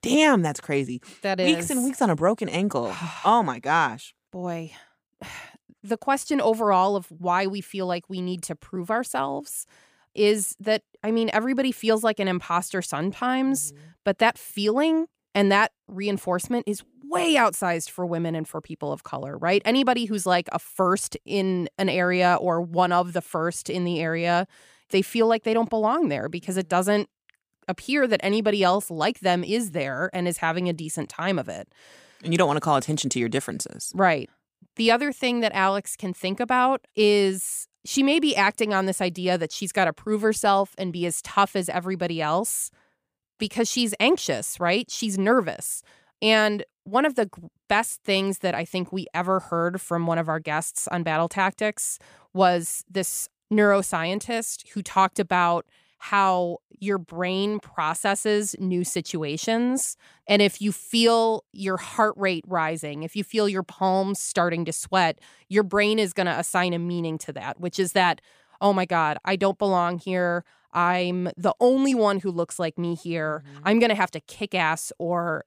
damn, that's crazy. That weeks is weeks and weeks on a broken ankle. Oh my gosh. Boy, the question overall of why we feel like we need to prove ourselves is that I mean, everybody feels like an imposter sometimes, mm-hmm. but that feeling and that reinforcement is. Way outsized for women and for people of color, right? Anybody who's like a first in an area or one of the first in the area, they feel like they don't belong there because it doesn't appear that anybody else like them is there and is having a decent time of it. And you don't want to call attention to your differences. Right. The other thing that Alex can think about is she may be acting on this idea that she's got to prove herself and be as tough as everybody else because she's anxious, right? She's nervous. And one of the best things that I think we ever heard from one of our guests on Battle Tactics was this neuroscientist who talked about how your brain processes new situations. And if you feel your heart rate rising, if you feel your palms starting to sweat, your brain is going to assign a meaning to that, which is that, oh my God, I don't belong here. I'm the only one who looks like me here. Mm-hmm. I'm going to have to kick ass, or